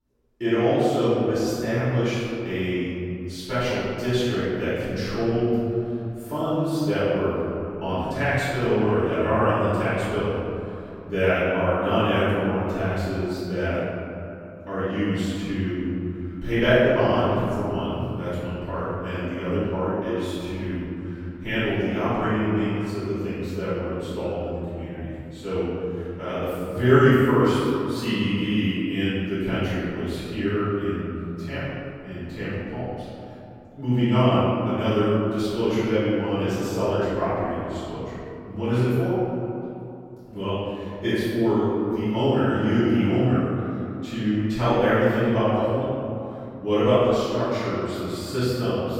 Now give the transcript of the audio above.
it also established a special district that controlled funds that were on the tax bill or that are on the tax bill that are non ad valorem taxes that are used to pay back the bond for one that's one part, and the other part is to handle the operating and maintenance of the things that were installed in the community so uh, the very first cdd in the country was here in tampa in tampa palms moving on another disclosure that we want is a seller's property disclosure what is it for well it's for the owner you the owner to tell everything about the home what about the structures, the systems,